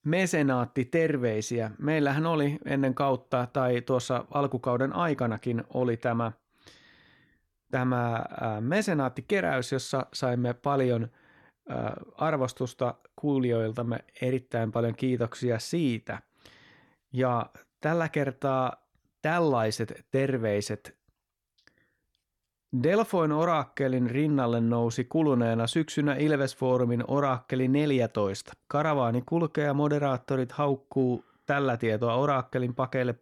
mesenaatti terveisiä. Meillähän oli ennen kautta tai tuossa alkukauden aikanakin oli tämä tämä mesenaattikeräys, jossa saimme paljon arvostusta kuulijoiltamme, Erittäin paljon kiitoksia siitä. Ja tällä kertaa tällaiset terveiset. Delfoin Oraakkelin rinnalle nousi kuluneena syksynä Ilvesfoorumin Oraakkeli 14. Karavaani kulkee ja moderaattorit haukkuu tällä tietoa. Oraakkelin pakeille